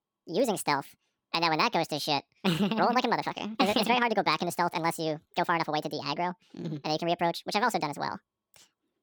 using stealth and then when that goes to shit rolling like a motherfucker it, it's very hard to go back into stealth unless you go far enough away to de aggro mm-hmm. and then you can reapproach which i've also done as well